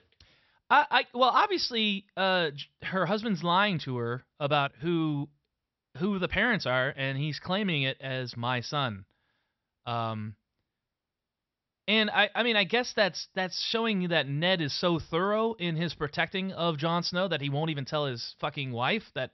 I I well obviously uh her husband's lying to her about who who the parents are and he's claiming it as my son. Um and I, I mean, I guess that's that's showing you that Ned is so thorough in his protecting of Jon Snow that he won't even tell his fucking wife that